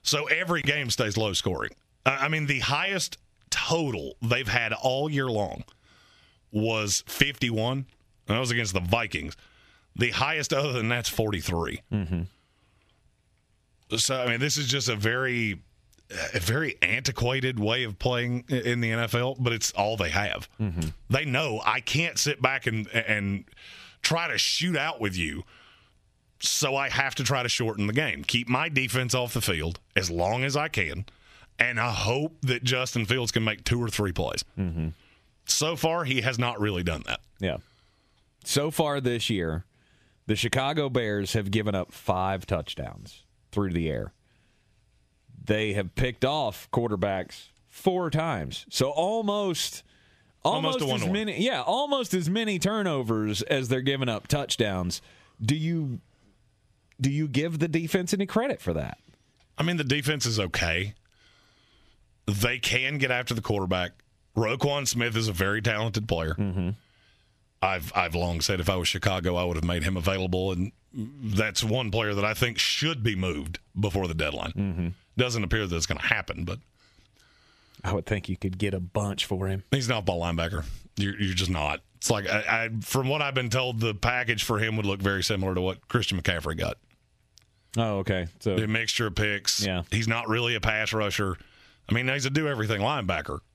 so every game stays low scoring. I mean, the highest total they've had all year long was fifty-one. And that was against the Vikings. The highest other than that's 43. Mm-hmm. So, I mean, this is just a very, a very antiquated way of playing in the NFL, but it's all they have. Mm-hmm. They know I can't sit back and, and try to shoot out with you. So I have to try to shorten the game, keep my defense off the field as long as I can. And I hope that Justin Fields can make two or three plays. Mm-hmm. So far, he has not really done that. Yeah. So far this year, the Chicago Bears have given up five touchdowns through the air. They have picked off quarterbacks four times. So almost almost Almost as many yeah, almost as many turnovers as they're giving up touchdowns. Do you do you give the defense any credit for that? I mean, the defense is okay. They can get after the quarterback. Roquan Smith is a very talented player. Mm Mm-hmm. I've I've long said if I was Chicago I would have made him available and that's one player that I think should be moved before the deadline. Mm-hmm. Doesn't appear that it's going to happen, but I would think you could get a bunch for him. He's an off ball linebacker. You're you're just not. It's like I, I from what I've been told the package for him would look very similar to what Christian McCaffrey got. Oh okay. So a mixture of picks. Yeah. He's not really a pass rusher. I mean he's a do everything linebacker,